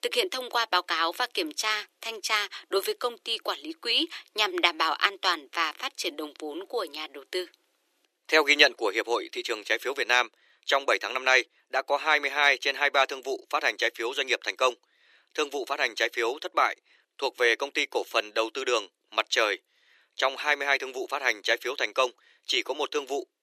thực hiện thông qua báo cáo và kiểm tra thanh tra đối với công ty quản lý quỹ nhằm đảm bảo an toàn và phát triển đồng vốn của nhà đầu tư theo ghi nhận của Hiệp hội Thị trường trái phiếu Việt Nam, trong 7 tháng năm nay đã có 22 trên 23 thương vụ phát hành trái phiếu doanh nghiệp thành công. Thương vụ phát hành trái phiếu thất bại thuộc về công ty cổ phần đầu tư đường mặt trời. Trong 22 thương vụ phát hành trái phiếu thành công, chỉ có một thương vụ